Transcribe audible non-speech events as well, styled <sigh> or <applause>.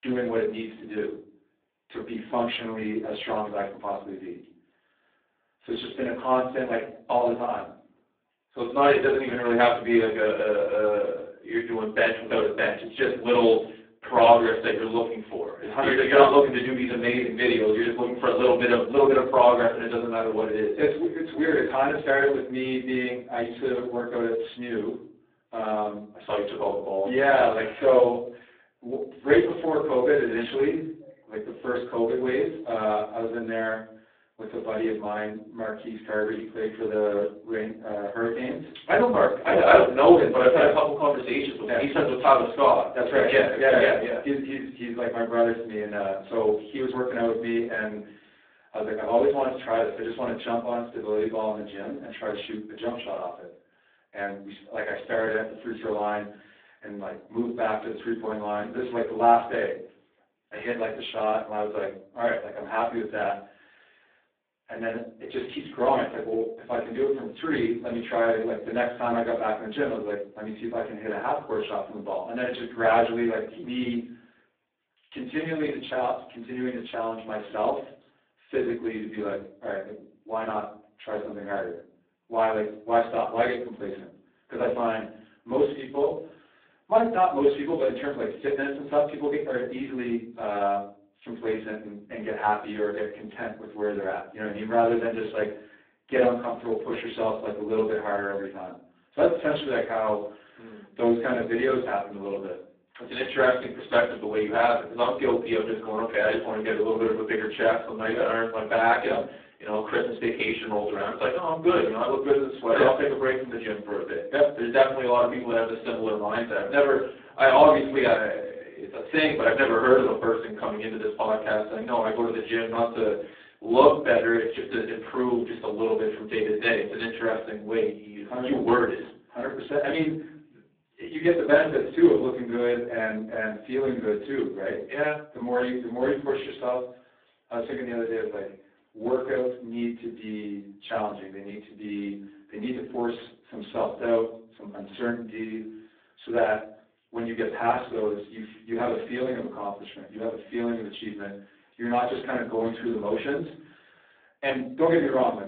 doing what it needs to do to be functionally as strong as i can possibly be so it's just been a constant, like all the time. So it's not; it doesn't even really have to be like a, a, a you're doing bench without a bench. It's just little progress that you're looking for. You're, you're not looking to do these amazing videos. You're just looking for a little bit of little bit of progress, and it doesn't matter what it is. It's it's weird. It kind of started with me being. I used to work out at Smu. Um, I saw you took all the balls. Yeah, <laughs> like so, w- right before COVID initially, like the first COVID wave, uh, I was in there. With a buddy of mine, Marquise Carver, he played for the rain, uh, Hurricanes. I know Mark. I, yeah. know, I don't know him, but I've had yeah. a couple conversations with yeah. him. He's friends with Tyler Scott. That's right. Yeah. Okay. Yeah. Yeah. He's he's he's like my brother to me. And uh, so he was working out with me, and I was like, I've always wanted to try this. I just want to jump on a stability ball in the gym and try to shoot a jump shot off it. And we like I started at the free throw line, and like moved back to the three point line. And this is like the last day. I hit like the shot, and I was like, all right, like I'm happy with that. And then it just keeps growing. It's like, well, if I can do it from three, let me try. Like the next time I got back in the gym, I was like, let me see if I can hit a half court shot from the ball. And then it just gradually, like me, continually to challenge, continuing to challenge myself physically to be like, all right, like why not try something harder? Why, like, why stop? Why get complacent? Because I find most people, might be not most people, but in terms of like fitness and stuff, people get are easily. Uh, Complacent and, and get happy or get content with where they're at. You know what I mean? Rather than just like get uncomfortable, push yourself like a little bit harder every time. So that's essentially like how hmm. those kind of videos happen a little bit. It's an interesting perspective the way you have it. Because I'm guilty of just going, Okay, I just want to get a little bit of a bigger chest, some nice yeah. arms, my back and yeah. you know, Christmas vacation rolls around. It's like, no, I'm good, you know, I look good in the sweater. Yeah, yeah. I'll take a break from the gym for a bit. Yeah. There's definitely a lot of people that have the similar mindset. I've never I obviously I it's a thing, but I've never heard of a person coming into this podcast saying, No, I go to the gym not to look better, it's just to improve just a little bit from day to day. It's an interesting way you you word it. Hundred percent. I mean you get the benefits too of looking good and and feeling good too, right? Yeah. The more you the more you push yourself I was thinking the other day I was like workouts need to be challenging. They need to be they need to force some self-doubt, some uncertainty so that when you get past those, you f- you have a feeling of accomplishment, you have a feeling of achievement. You're not just kind of going through the motions. And don't get me wrong,